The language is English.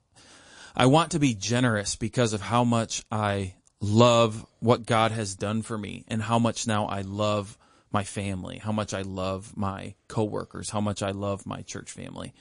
I want to be generous because of how much I love what God has done for me and how much now I love my family, how much I love my coworkers, how much I love my church family.